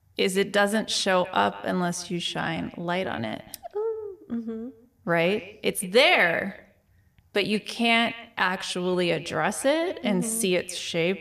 is it doesn't show up unless you shine light on it mm-hmm. right it's there but you can't actually address it and mm-hmm. see its